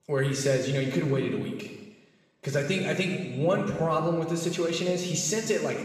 where he says you know you could have waited a week because i think i think one problem with this situation is he sent it like